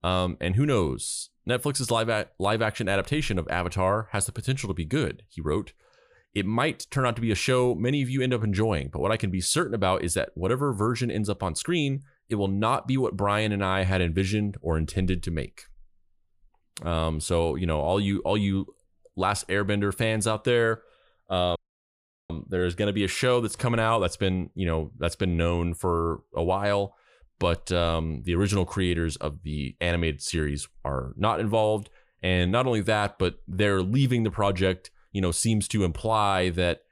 Um, and who knows? Netflix's live, at, live action adaptation of Avatar has the potential to be good," he wrote. "It might turn out to be a show many of you end up enjoying, but what I can be certain about is that whatever version ends up on screen, it will not be what Brian and I had envisioned or intended to make." Um, so, you know, all you all you last Airbender fans out there, um, there's going to be a show that's coming out that's been you know that's been known for a while, but um, the original creators of the animated series are not involved. And not only that, but they're leaving the project, you know, seems to imply that